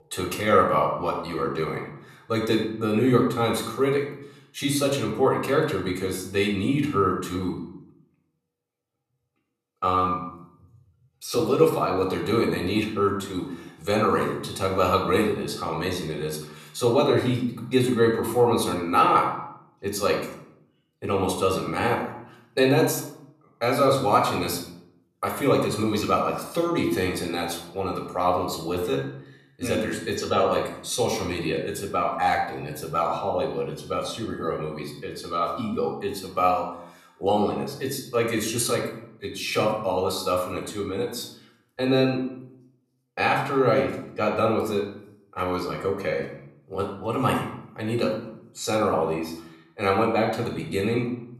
to care about what you are doing. Like the the New York Times critic, she's such an important character because they need her to. Um. Solidify what they're doing. They need her to venerate it, to talk about how great it is, how amazing it is. So, whether he gives a great performance or not, it's like it almost doesn't matter. And that's as I was watching this, I feel like this movie's about like 30 things. And that's one of the problems with it is mm-hmm. that there's, it's about like social media, it's about acting, it's about Hollywood, it's about superhero movies, it's about ego, it's about loneliness. It's like, it's just like, it shoved all this stuff in two minutes and then after i got done with it i was like okay what, what am i i need to center all these and i went back to the beginning